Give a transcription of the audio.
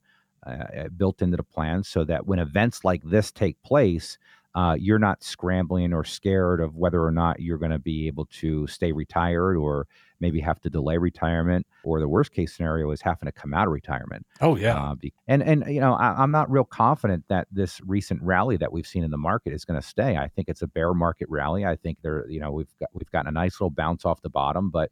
uh, built into the plan so that when events like this take place uh, you're not scrambling or scared of whether or not you're going to be able to stay retired, or maybe have to delay retirement, or the worst case scenario is having to come out of retirement. Oh yeah, uh, be- and and you know I- I'm not real confident that this recent rally that we've seen in the market is going to stay. I think it's a bear market rally. I think there, you know, we've got we've got a nice little bounce off the bottom, but